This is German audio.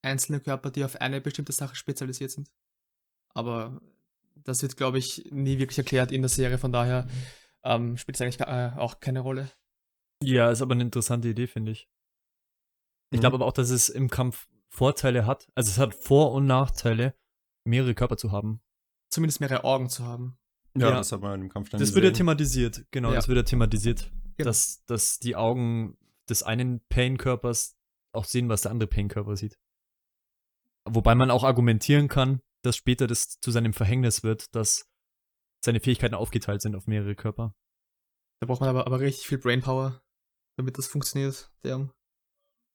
einzelne Körper, die auf eine bestimmte Sache spezialisiert sind. Aber das wird, glaube ich, nie wirklich erklärt in der Serie. Von daher ähm, spielt es eigentlich äh, auch keine Rolle. Ja, ist aber eine interessante Idee, finde ich. Ich mhm. glaube aber auch, dass es im Kampf. Vorteile hat, also es hat Vor- und Nachteile, mehrere Körper zu haben, zumindest mehrere Augen zu haben. Ja, ja. das hat man im Kampf dann. Das sehen. wird ja thematisiert, genau, ja. das wird ja thematisiert, ja. Dass, dass die Augen des einen Pain Körpers auch sehen, was der andere Pain Körper sieht. Wobei man auch argumentieren kann, dass später das zu seinem Verhängnis wird, dass seine Fähigkeiten aufgeteilt sind auf mehrere Körper. Da braucht man aber aber richtig viel Brainpower, damit das funktioniert, der.